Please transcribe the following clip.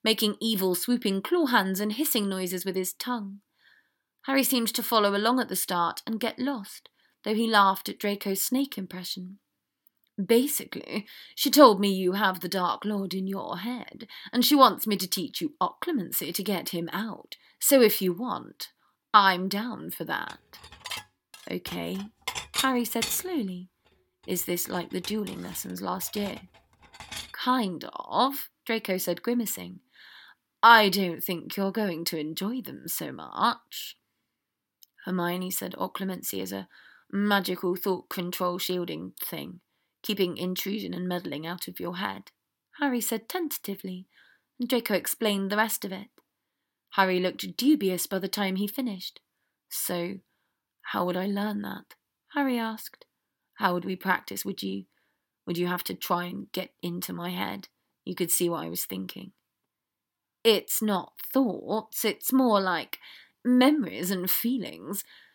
making evil swooping claw hands and hissing noises with his tongue. Harry seemed to follow along at the start and get lost, though he laughed at Draco's snake impression. Basically, she told me you have the Dark Lord in your head, and she wants me to teach you occlumency to get him out. So if you want, I'm down for that. OK, Harry said slowly. Is this like the dueling lessons last year? Kind of, Draco said grimacing. I don't think you're going to enjoy them so much. Hermione said, "Occlumency is a magical thought control shielding thing, keeping intrusion and meddling out of your head." Harry said tentatively, and Draco explained the rest of it. Harry looked dubious by the time he finished. So, how would I learn that? Harry asked. How would we practice? Would you, would you have to try and get into my head? You could see what I was thinking. It's not thoughts. It's more like. Memories and feelings.